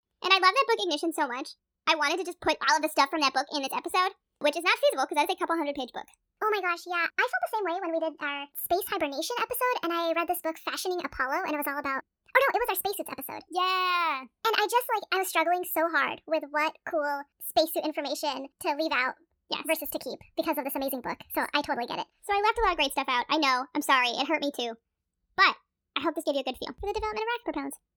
And I love that book, Ignition, so much. I wanted to just put all of the stuff from that book in this episode, which is not feasible because that is a couple hundred page book. Oh my gosh, yeah. I felt the same way when we did our space hibernation episode and I read this book, Fashioning Apollo, and it was all about Oh no, it was our spacesuits episode. Yeah. And I just like I was struggling so hard with what cool spacesuit information to leave out yes. versus to keep because of this amazing book. So I totally get it. So I left a lot of great stuff out. I know. I'm sorry. It hurt me too. But i hope this gave you a good feel for the development of rocket propellants